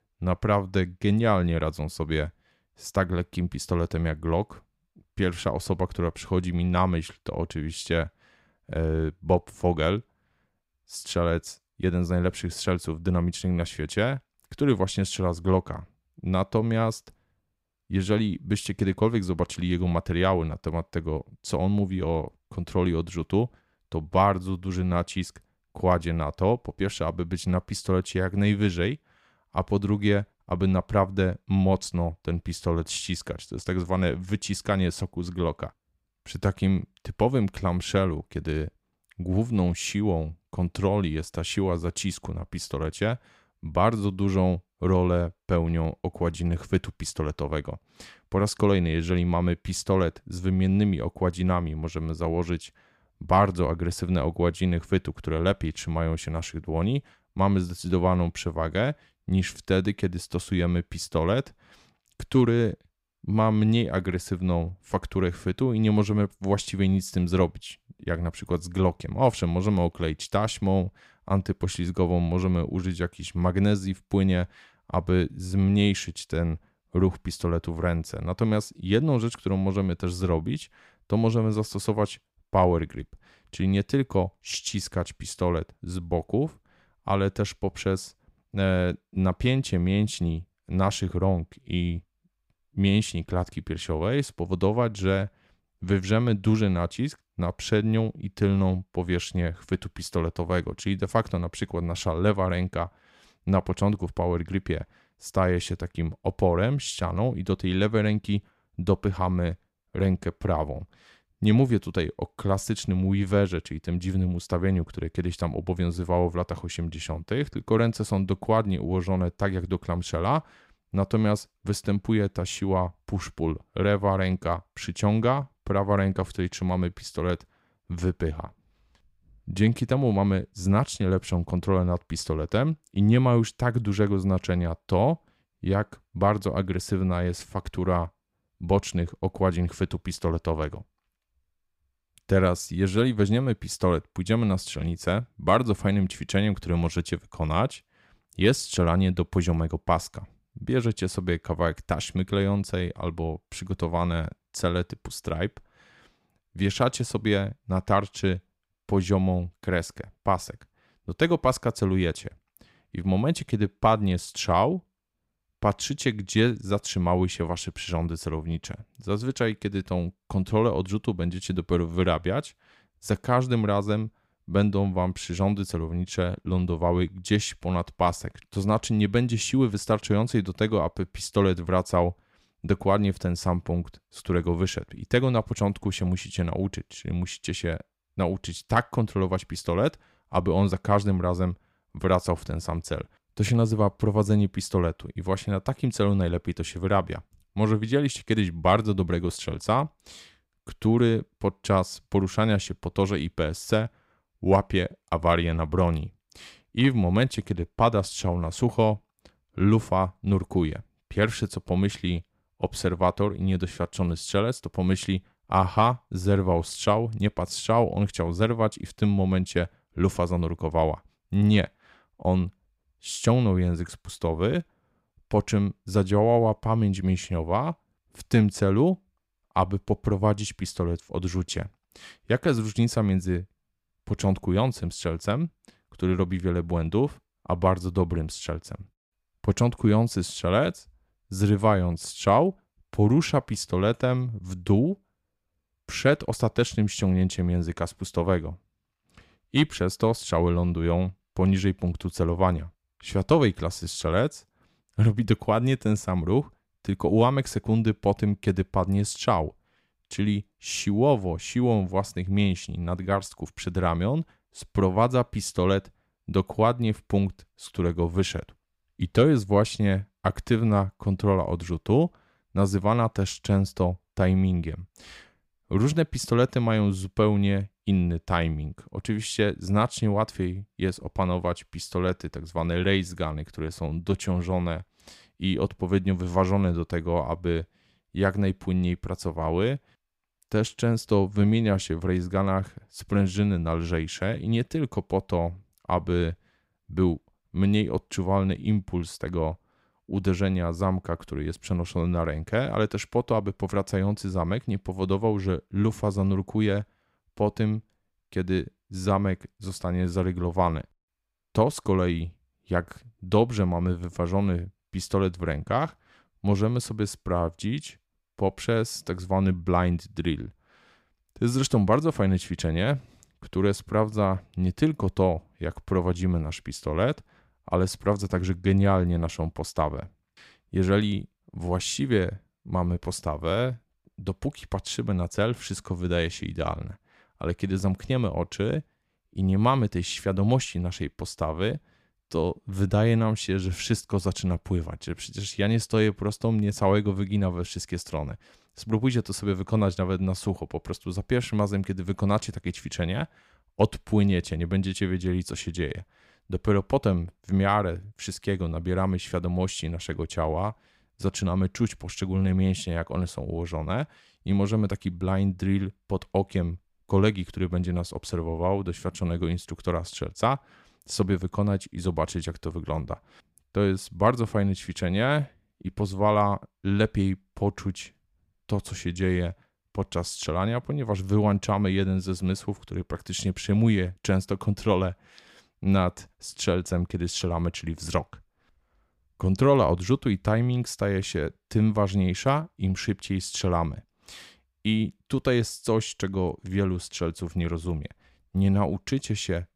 naprawdę genialnie radzą sobie z tak lekkim pistoletem jak Glock. Pierwsza osoba, która przychodzi mi na myśl, to oczywiście Bob Fogel, strzelec, jeden z najlepszych strzelców dynamicznych na świecie, który właśnie strzela z Glocka. Natomiast jeżeli byście kiedykolwiek zobaczyli jego materiały na temat tego, co on mówi o kontroli odrzutu, to bardzo duży nacisk kładzie na to, po pierwsze, aby być na pistolecie jak najwyżej, a po drugie, aby naprawdę mocno ten pistolet ściskać. To jest tak zwane wyciskanie soku z Glocka. Przy takim typowym clamshellu, kiedy główną siłą kontroli jest ta siła zacisku na pistolecie, bardzo dużą rolę pełnią okładziny chwytu pistoletowego. Po raz kolejny, jeżeli mamy pistolet z wymiennymi okładzinami, możemy założyć bardzo agresywne okładziny chwytu, które lepiej trzymają się naszych dłoni. Mamy zdecydowaną przewagę niż wtedy, kiedy stosujemy pistolet, który ma mniej agresywną fakturę chwytu i nie możemy właściwie nic z tym zrobić, jak na przykład z glockiem. Owszem, możemy okleić taśmą, Antypoślizgową możemy użyć jakiejś magnezji w płynie, aby zmniejszyć ten ruch pistoletu w ręce. Natomiast jedną rzecz, którą możemy też zrobić, to możemy zastosować power grip, czyli nie tylko ściskać pistolet z boków, ale też poprzez napięcie mięśni naszych rąk i mięśni klatki piersiowej spowodować, że wywrzemy duży nacisk. Na przednią i tylną powierzchnię chwytu pistoletowego, czyli de facto, na przykład nasza lewa ręka na początku w power gripie staje się takim oporem, ścianą, i do tej lewej ręki dopychamy rękę prawą. Nie mówię tutaj o klasycznym weaverze, czyli tym dziwnym ustawieniu, które kiedyś tam obowiązywało w latach 80., tylko ręce są dokładnie ułożone tak jak do clamshella, natomiast występuje ta siła push-pull, lewa ręka przyciąga Prawa ręka, w której trzymamy pistolet, wypycha. Dzięki temu mamy znacznie lepszą kontrolę nad pistoletem, i nie ma już tak dużego znaczenia to, jak bardzo agresywna jest faktura bocznych okładzień chwytu pistoletowego. Teraz, jeżeli weźmiemy pistolet, pójdziemy na strzelnicę, bardzo fajnym ćwiczeniem, które możecie wykonać, jest strzelanie do poziomego paska. Bierzecie sobie kawałek taśmy klejącej albo przygotowane Cele typu Stripe, wieszacie sobie na tarczy poziomą kreskę, pasek. Do tego paska celujecie, i w momencie, kiedy padnie strzał, patrzycie, gdzie zatrzymały się wasze przyrządy celownicze. Zazwyczaj, kiedy tą kontrolę odrzutu będziecie dopiero wyrabiać, za każdym razem będą wam przyrządy celownicze lądowały gdzieś ponad pasek. To znaczy nie będzie siły wystarczającej do tego, aby pistolet wracał dokładnie w ten sam punkt, z którego wyszedł. I tego na początku się musicie nauczyć. Czyli musicie się nauczyć tak kontrolować pistolet, aby on za każdym razem wracał w ten sam cel. To się nazywa prowadzenie pistoletu. I właśnie na takim celu najlepiej to się wyrabia. Może widzieliście kiedyś bardzo dobrego strzelca, który podczas poruszania się po torze IPSC łapie awarię na broni. I w momencie, kiedy pada strzał na sucho, lufa nurkuje. Pierwszy, co pomyśli... Obserwator i niedoświadczony strzelec, to pomyśli, aha, zerwał strzał, nie padł strzał, on chciał zerwać, i w tym momencie lufa zanurkowała. Nie, on ściągnął język spustowy, po czym zadziałała pamięć mięśniowa w tym celu, aby poprowadzić pistolet w odrzucie. Jaka jest różnica między początkującym strzelcem, który robi wiele błędów, a bardzo dobrym strzelcem? Początkujący strzelec. Zrywając strzał, porusza pistoletem w dół przed ostatecznym ściągnięciem języka spustowego. I przez to strzały lądują poniżej punktu celowania. Światowej klasy strzelec robi dokładnie ten sam ruch, tylko ułamek sekundy po tym, kiedy padnie strzał. Czyli siłowo siłą własnych mięśni, nadgarstków przed ramion, sprowadza pistolet dokładnie w punkt, z którego wyszedł. I to jest właśnie. Aktywna kontrola odrzutu, nazywana też często timingiem. Różne pistolety mają zupełnie inny timing. Oczywiście znacznie łatwiej jest opanować pistolety, tzw. Tak guny, które są dociążone i odpowiednio wyważone do tego, aby jak najpłynniej pracowały, też często wymienia się w race gunach sprężyny na lżejsze i nie tylko po to, aby był mniej odczuwalny impuls tego. Uderzenia zamka, który jest przenoszony na rękę, ale też po to, aby powracający zamek nie powodował, że lufa zanurkuje po tym, kiedy zamek zostanie zaryglowany. To z kolei, jak dobrze mamy wyważony pistolet w rękach, możemy sobie sprawdzić poprzez tak blind drill. To jest zresztą bardzo fajne ćwiczenie, które sprawdza nie tylko to, jak prowadzimy nasz pistolet. Ale sprawdza także genialnie naszą postawę. Jeżeli właściwie mamy postawę, dopóki patrzymy na cel, wszystko wydaje się idealne. Ale kiedy zamkniemy oczy i nie mamy tej świadomości naszej postawy, to wydaje nam się, że wszystko zaczyna pływać. Przecież ja nie stoję prosto, mnie całego wygina we wszystkie strony. Spróbujcie to sobie wykonać nawet na sucho, po prostu za pierwszym razem, kiedy wykonacie takie ćwiczenie, odpłyniecie, nie będziecie wiedzieli, co się dzieje. Dopiero potem, w miarę wszystkiego, nabieramy świadomości naszego ciała, zaczynamy czuć poszczególne mięśnie, jak one są ułożone, i możemy taki blind drill pod okiem kolegi, który będzie nas obserwował, doświadczonego instruktora strzelca, sobie wykonać i zobaczyć, jak to wygląda. To jest bardzo fajne ćwiczenie i pozwala lepiej poczuć to, co się dzieje podczas strzelania, ponieważ wyłączamy jeden ze zmysłów, który praktycznie przejmuje często kontrolę. Nad strzelcem, kiedy strzelamy, czyli wzrok, kontrola odrzutu i timing staje się tym ważniejsza, im szybciej strzelamy. I tutaj jest coś, czego wielu strzelców nie rozumie. Nie nauczycie się